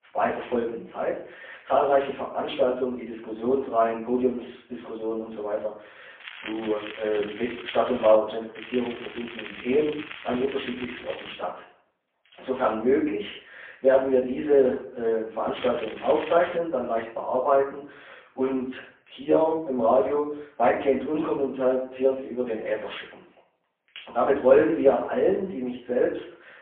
Weiter folgenden Zeit zahlreiche Veranstaltungen wie Diskussionsreihen, Podiumsdiskussionen und so weiter zu äh, mit Stadtumbau und Gentrifizierung verbundenen Themen an unterschiedlichsten Orten statt. Sofern möglich, werden wir diese äh, Veranstaltungen aufzeichnen, dann leicht bearbeiten und hier im Radio weitgehend unkommentiert über den Äther schicken. Damit wollen wir allen, die nicht selbst